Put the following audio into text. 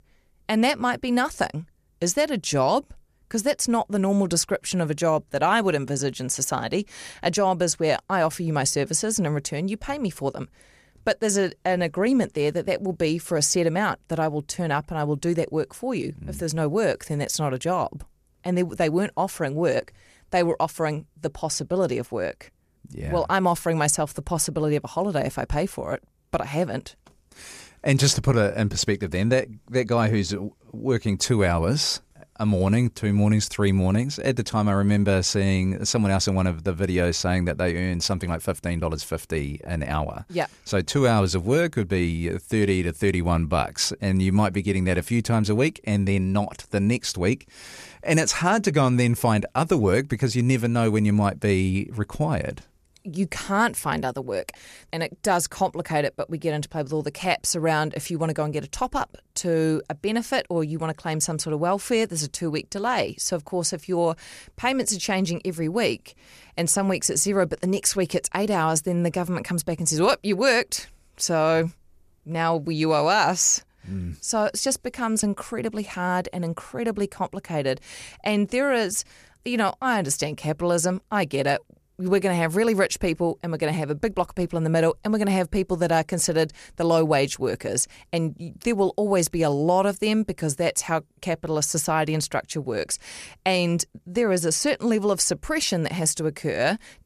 and that might be nothing. Is that a job? Because that's not the normal description of a job that I would envisage in society. A job is where I offer you my services, and in return, you pay me for them. But there's a, an agreement there that that will be for a set amount that I will turn up and I will do that work for you. Mm. If there's no work, then that's not a job. And they, they weren't offering work, they were offering the possibility of work. Yeah. Well, I'm offering myself the possibility of a holiday if I pay for it, but I haven't. And just to put it in perspective, then, that, that guy who's working two hours a morning, two mornings, three mornings. At the time I remember seeing someone else in one of the videos saying that they earned something like $15.50 an hour. Yeah. So 2 hours of work would be 30 to 31 bucks and you might be getting that a few times a week and then not the next week. And it's hard to go and then find other work because you never know when you might be required. You can't find other work, and it does complicate it. But we get into play with all the caps around. If you want to go and get a top up to a benefit, or you want to claim some sort of welfare, there's a two week delay. So, of course, if your payments are changing every week, and some weeks it's zero, but the next week it's eight hours, then the government comes back and says, "Whoop, you worked, so now you owe us." Mm. So it just becomes incredibly hard and incredibly complicated. And there is, you know, I understand capitalism, I get it. We're going to have really rich people, and we're going to have a big block of people in the middle, and we're going to have people that are considered the low wage workers. And there will always be a lot of them because that's how capitalist society and structure works. And there is a certain level of suppression that has to occur